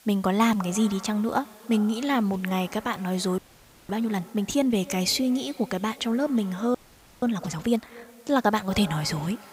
Mình có làm cái gì đi chăng nữa Mình nghĩ là một ngày các bạn nói dối bao nhiêu lần Mình thiên về cái suy nghĩ của các bạn Trong lớp mình hơn là của giáo viên Tức là các bạn có thể nói dối